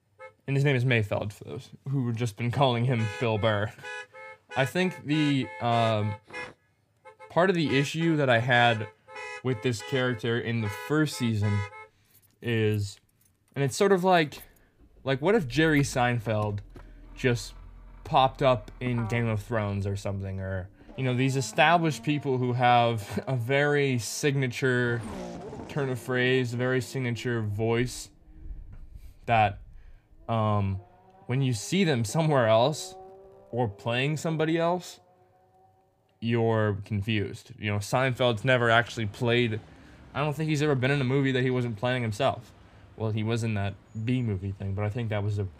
and his name is Mayfeld for those who have just been calling him Bill Burr I think the um, part of the issue that I had with this character in the first season is and it's sort of like like what if Jerry Seinfeld just popped up in Game of Thrones or something or you know these established people who have a very signature turn of phrase, a very signature voice that um when you see them somewhere else or playing somebody else you're confused. You know Seinfeld's never actually played I don't think he's ever been in a movie that he wasn't playing himself. Well, he was in that B movie thing, but I think that was a